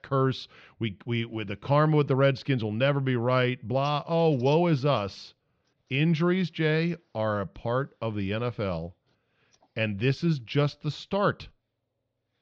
curse with we, we, we, the karma with the redskins will never be right blah oh woe is us injuries jay are a part of the nfl and this is just the start